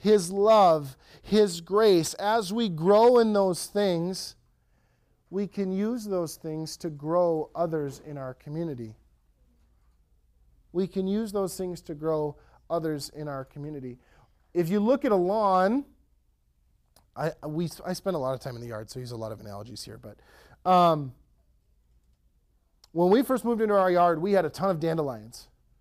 His love, His grace, as we grow in those things, we can use those things to grow others in our community. We can use those things to grow others in our community. If you look at a lawn, I, we, I spend a lot of time in the yard, so I use a lot of analogies here, but. Um, when we first moved into our yard, we had a ton of dandelions